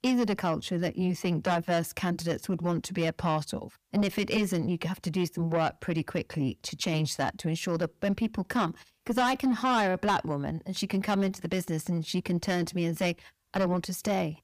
Is it a culture that you think diverse candidates would want to be a part of? And if it isn't, you have to do some work pretty quickly to change that to ensure that when people come, because I can hire a black woman and she can come into the business and she can turn to me and say, I don't want to stay.